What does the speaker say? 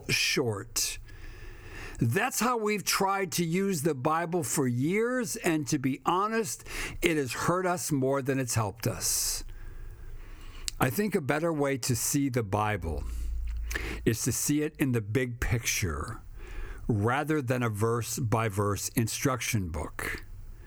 short. That's how we've tried to use the Bible for years, and to be honest, it has hurt us more than it's helped us. I think a better way to see the Bible is to see it in the big picture rather than a verse by verse instruction book.